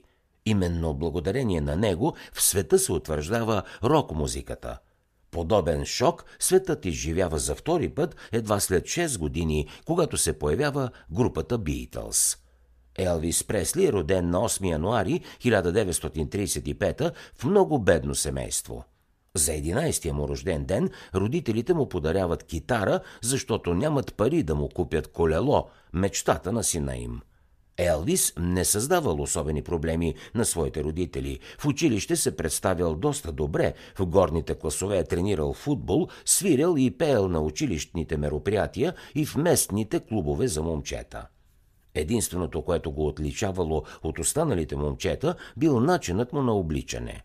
именно благодарение на него в света се утвърждава рок-музиката. Подобен шок светът изживява за втори път едва след 6 години, когато се появява групата Beatles. Елвис Пресли е роден на 8 януари 1935 в много бедно семейство. За 11-я му рожден ден родителите му подаряват китара, защото нямат пари да му купят колело – мечтата на сина им. Елвис не създавал особени проблеми на своите родители. В училище се представял доста добре, в горните класове тренирал футбол, свирял и пеел на училищните мероприятия и в местните клубове за момчета. Единственото, което го отличавало от останалите момчета, бил начинът му на обличане.